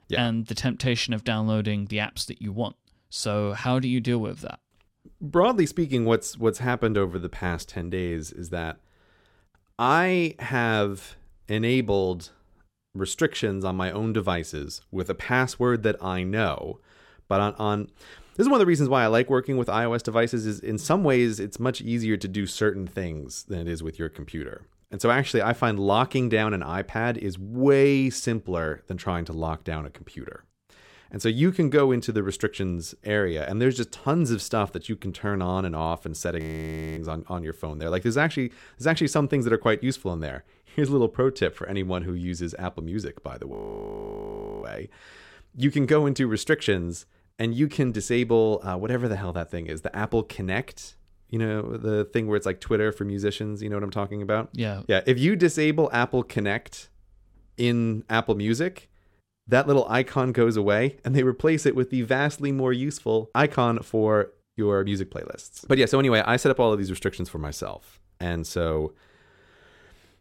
yeah. and the temptation of downloading the apps that you want. So how do you deal with that? Broadly speaking, what's what's happened over the past 10 days is that I have enabled restrictions on my own devices with a password that I know, but on, on this is one of the reasons why I like working with iOS devices is in some ways it's much easier to do certain things than it is with your computer. And so actually I find locking down an iPad is way simpler than trying to lock down a computer and so you can go into the restrictions area and there's just tons of stuff that you can turn on and off and settings on, on your phone there like there's actually there's actually some things that are quite useful in there here's a little pro tip for anyone who uses apple music by the way you can go into restrictions and you can disable uh, whatever the hell that thing is the apple connect you know the thing where it's like twitter for musicians you know what i'm talking about yeah yeah if you disable apple connect in apple music that little icon goes away and they replace it with the vastly more useful icon for your music playlists. but yeah, so anyway, i set up all of these restrictions for myself. and so